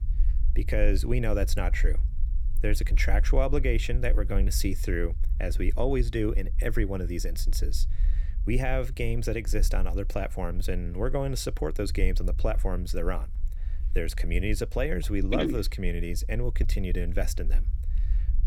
because we know that's not true there's a contractual obligation that we're going to see through as we always do in every one of these instances we have games that exist on other platforms and we're going to support those games on the platforms they're on there's communities of players we love those communities and we'll continue to invest in them